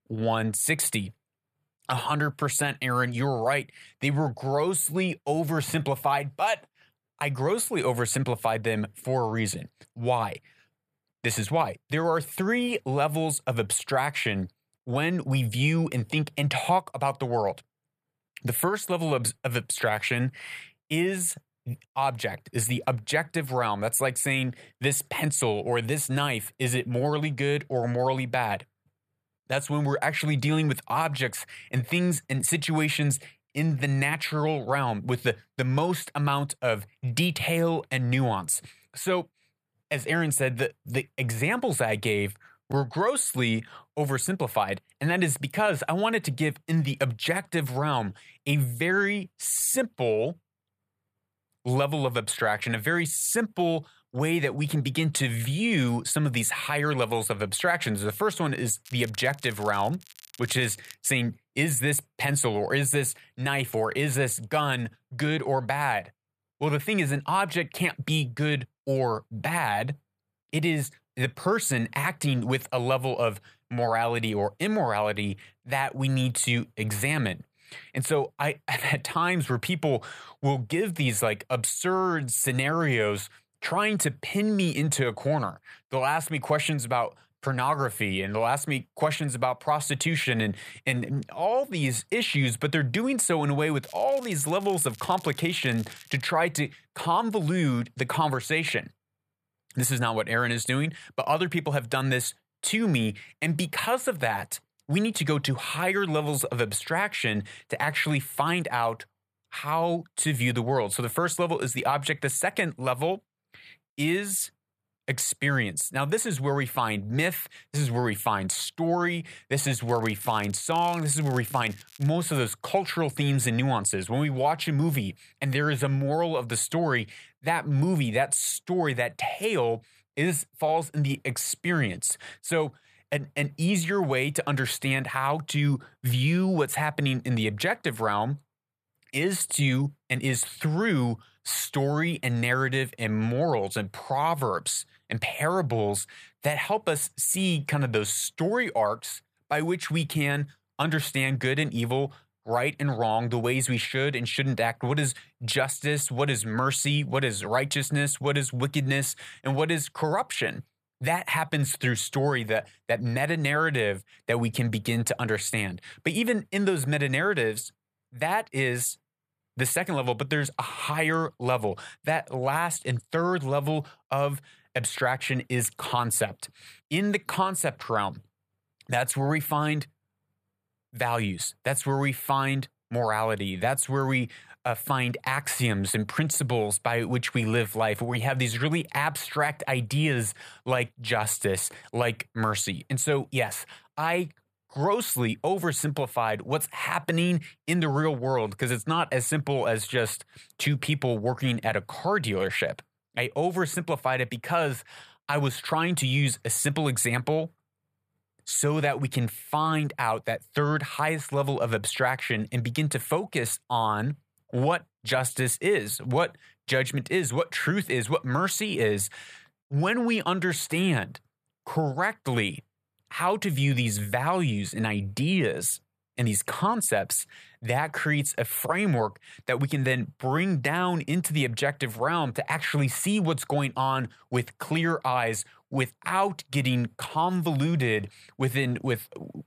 160. A hundred percent, Aaron, you're right. They were grossly oversimplified, but I grossly oversimplified them for a reason. Why? This is why. There are 3 levels of abstraction when we view and think and talk about the world. The first level of, of abstraction is object, is the objective realm. That's like saying this pencil or this knife is it morally good or morally bad. That's when we're actually dealing with objects and things and situations in the natural realm with the, the most amount of detail and nuance. So, as Aaron said, the the examples I gave were grossly oversimplified. And that is because I wanted to give in the objective realm a very simple level of abstraction, a very simple way that we can begin to view some of these higher levels of abstractions. The first one is the objective realm, which is saying, is this pencil or is this knife or is this gun good or bad? Well the thing is an object can't be good or bad. It is the person acting with a level of morality or immorality that we need to examine. And so I at times where people will give these like absurd scenarios trying to pin me into a corner. They'll ask me questions about Pornography, and they'll ask me questions about prostitution and and all these issues, but they're doing so in a way with all these levels of complication to try to convolute the conversation. This is not what Aaron is doing, but other people have done this to me. And because of that, we need to go to higher levels of abstraction to actually find out how to view the world. So the first level is the object, the second level is experience now this is where we find myth this is where we find story this is where we find song this is where we find most of those cultural themes and nuances when we watch a movie and there is a moral of the story that movie that story that tale is falls in the experience so an, an easier way to understand how to view what's happening in the objective realm is to and is through story and narrative and morals and proverbs and parables that help us see kind of those story arcs by which we can understand good and evil, right and wrong, the ways we should and shouldn't act, what is justice, what is mercy, what is righteousness, what is wickedness, and what is corruption. That happens through story that that meta narrative that we can begin to understand. But even in those meta narratives, that is the second level, but there's a higher level. That last and third level of abstraction is concept. In the concept realm, that's where we find values. That's where we find morality. That's where we uh, find axioms and principles by which we live life. Where we have these really abstract ideas like justice, like mercy. And so, yes, I. Grossly oversimplified what's happening in the real world because it's not as simple as just two people working at a car dealership. I oversimplified it because I was trying to use a simple example so that we can find out that third highest level of abstraction and begin to focus on what justice is, what judgment is, what truth is, what mercy is. When we understand correctly, how to view these values and ideas and these concepts that creates a framework that we can then bring down into the objective realm to actually see what's going on with clear eyes without getting convoluted within with,